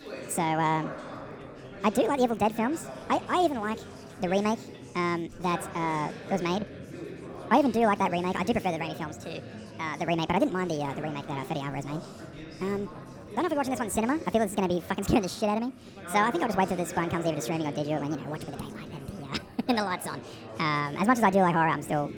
So um, I do like the Evil Dead films. I, I even like the remake um, that uh, was made. I even do like that remake. I do prefer the Raimi films to uh, the remake, but I didn't mind the uh, the remake that uh, Freddy Alvarez made. Um, don't know if we're watching this one in cinema. I feel like this is going to be fucking scaring the shit out of me. So I think I'll just wait till this one comes either to streaming or digital, and you know, watch it with the daylight and the uh, and the lights on. Um, as much as I do like horror, I'm still